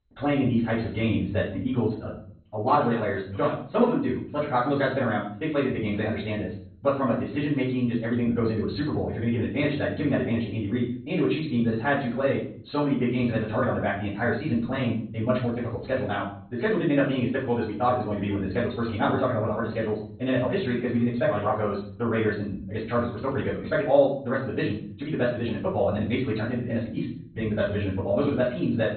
playing in these types of games that the Eagles, uh, a lot of no their doubt. players no don't. Doubt. Some no of doubt. them do. Fletcher Cox, some of those guys have been around. Mm-hmm. They've played in big games. They understand this. But from a decision making, just everything that goes into a Super Bowl, if you're going to give an advantage to that, you're giving that advantage to Andy Reid and to a Chiefs team that has had to play so many big games and has a target on their back the entire season, playing a much more difficult schedule. Now, the schedule didn't end up being as difficult as we thought it was going to be when the schedules first came out. We're talking about one of the hardest schedules in NFL history because we didn't expect right. the Broncos, the Raiders, and I guess the Chargers were still pretty good, but expected all the rest of the division. To be the best division in football. And then it basically turned into the NFC East being the best division in football. And those were the best teams that